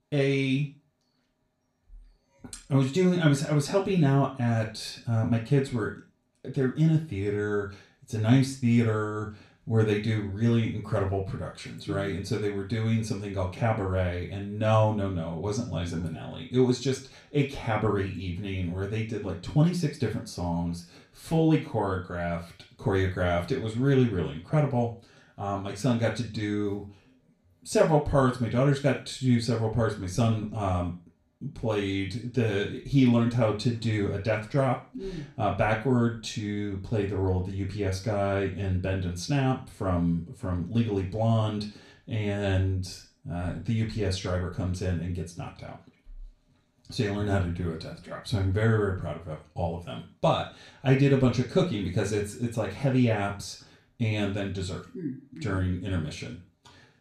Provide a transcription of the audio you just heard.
a, I was doing, I was, I was helping out at, uh, my kids were, they're in a theater. It's a nice theater where they do really incredible productions. Right. And so they were doing something called cabaret and no, no, no, it wasn't Liza Minnelli. It was just a cabaret evening where they did like 26 different songs, fully choreographed, choreographed. It was really, really incredible. Um, my son got to do several parts. My daughter's got to do several parts. My son, um, played the he learned how to do a death drop uh, backward to play the role of the UPS guy in Bend and Snap from from Legally Blonde and uh, the UPS driver comes in and gets knocked out. So you learn how to do a death drop. So I'm very very proud of all of them. But I did a bunch of cooking because it's it's like heavy apps and then dessert during intermission.